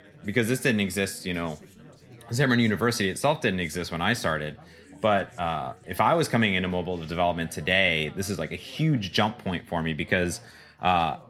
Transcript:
because this didn't exist, you know, Xamarin University itself didn't exist when I started. But uh, if I was coming into mobile development today, this is like a huge jump point for me because